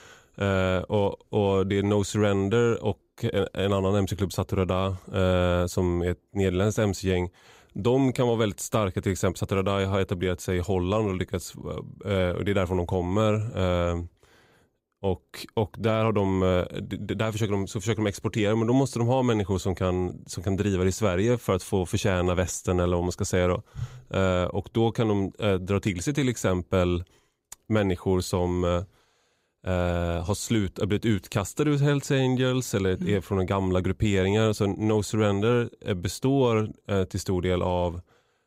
och, och det är No Surrender och en, en annan mc-klubb, Saturada, eh, som är ett nederländskt mc-gäng. De kan vara väldigt starka till exempel, Saturada har etablerat sig i Holland och lyckats, eh, och det är därför de kommer. Eh, och, och där, har de, där försöker, de, så försöker de exportera men då måste de ha människor som kan, som kan driva det i Sverige för att få förtjäna västen. Eller vad man ska säga då. Mm. Uh, och då kan de uh, dra till sig till exempel människor som uh, har, slut, har blivit utkastade ut Hells Angels eller är från de gamla grupperingar. Så no Surrender uh, består uh, till stor del av